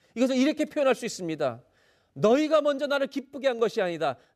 이것을 이렇게 표현할 수 있습니다. 너희가 먼저 나를 기쁘게 한 것이 아니다.